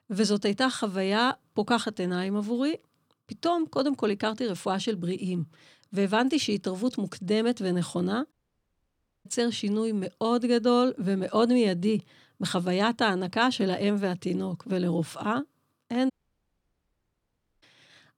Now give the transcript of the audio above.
וזאת הייתה חוויה פוקחת עיניים עבורי. פתאום, קודם כל, הכרתי רפואה של בריאים, והבנתי שהתערבות מוקדמת ונכונה לייצר שינוי מאוד גדול ומאוד מיידי בחוויית ההנקה של האם והתינוק, ולרופאה אין